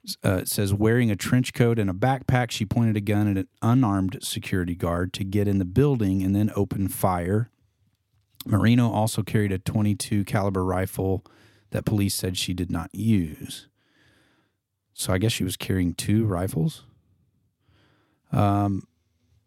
Uh, it says wearing a trench coat and a backpack, she pointed a gun at an unarmed security guard to get in the building and then open fire. Marino also carried a 22 caliber rifle that police said she did not use. So I guess she was carrying two rifles. Um,